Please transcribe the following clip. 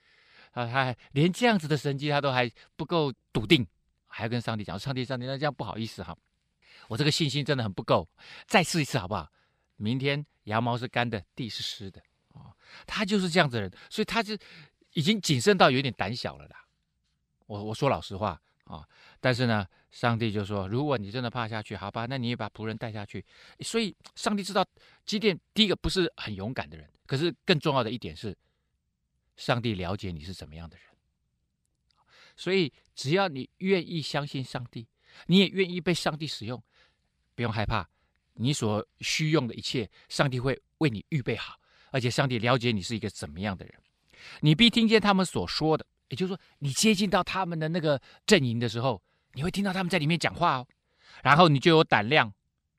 ，啊、呃，还连这样子的神迹他都还不够笃定，还要跟上帝讲，上帝上帝，那这样不好意思哈，我这个信心真的很不够，再试一次好不好？明天羊毛是干的，地是湿的，啊、哦，他就是这样子的人，所以他就已经谨慎到有点胆小了啦。我我说老实话。啊！但是呢，上帝就说：“如果你真的怕下去，好吧，那你也把仆人带下去。”所以，上帝知道基甸第一个不是很勇敢的人。可是，更重要的一点是，上帝了解你是怎么样的人。所以，只要你愿意相信上帝，你也愿意被上帝使用，不用害怕。你所需用的一切，上帝会为你预备好。而且，上帝了解你是一个怎么样的人。你必听见他们所说的。也就是说，你接近到他们的那个阵营的时候，你会听到他们在里面讲话哦，然后你就有胆量